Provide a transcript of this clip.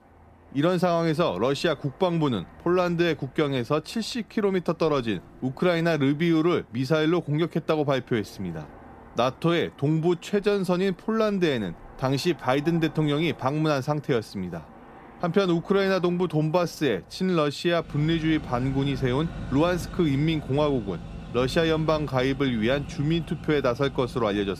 이런 상황에서 러시아 국방부는 폴란드의 국경에서 70km 떨어진 우크라이나 르비우를 미사일로 공격했다고 발표했습니다. 나토의 동부 최전선인 폴란드에는 당시 바이든 대통령이 방문한 상태였습니다. 한편 우크라이나 동부 돈바스에 친 러시아 분리주의 반군이 세운 루안스크 인민공화국은 러시아 연방 가입을 위한 주민투표에 나설 것으로